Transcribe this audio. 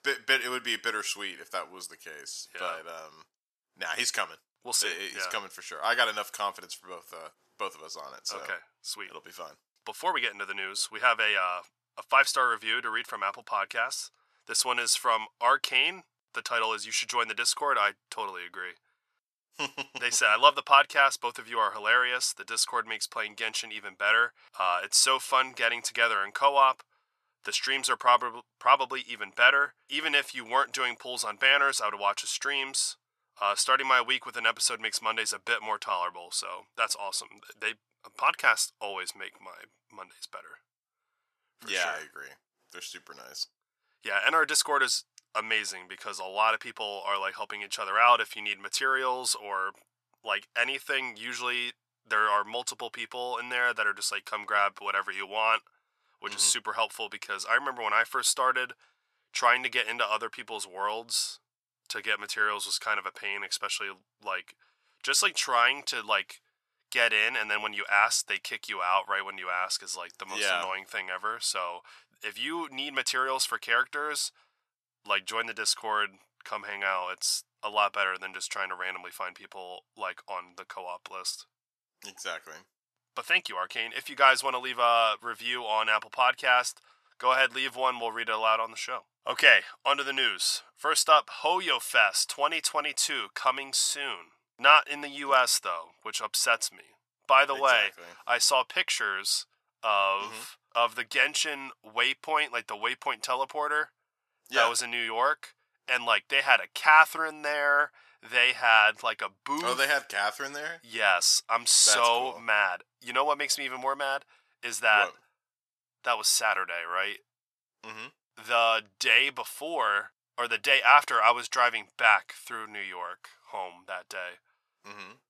bit bit it would be bittersweet if that was the case yeah. but um. Now nah, he's coming. We'll see. He's yeah. coming for sure. I got enough confidence for both uh, both of us on it. So okay, sweet. It'll be fun. Before we get into the news, we have a uh, a five star review to read from Apple Podcasts. This one is from Arcane. The title is "You Should Join the Discord." I totally agree. they said, "I love the podcast. Both of you are hilarious. The Discord makes playing Genshin even better. Uh, it's so fun getting together in co op. The streams are probably probably even better. Even if you weren't doing pulls on banners, I would watch the streams." Uh, Starting my week with an episode makes Mondays a bit more tolerable, so that's awesome. They podcasts always make my Mondays better. Yeah, I agree. They're super nice. Yeah, and our Discord is amazing because a lot of people are like helping each other out. If you need materials or like anything, usually there are multiple people in there that are just like, "Come grab whatever you want," which Mm -hmm. is super helpful. Because I remember when I first started trying to get into other people's worlds to get materials was kind of a pain especially like just like trying to like get in and then when you ask they kick you out right when you ask is like the most yeah. annoying thing ever so if you need materials for characters like join the discord come hang out it's a lot better than just trying to randomly find people like on the co-op list exactly but thank you arcane if you guys want to leave a review on apple podcast go ahead leave one we'll read it aloud on the show Okay, on to the news. First up, Hoyo Fest 2022 coming soon. Not in the US, yeah. though, which upsets me. By the exactly. way, I saw pictures of mm-hmm. of the Genshin Waypoint, like the Waypoint Teleporter yeah. that was in New York. And like they had a Catherine there. They had like a booth. Oh, they have Catherine there? Yes. I'm That's so cool. mad. You know what makes me even more mad? Is that Whoa. that was Saturday, right? Mm hmm. The day before or the day after, I was driving back through New York home that day. Mm-hmm.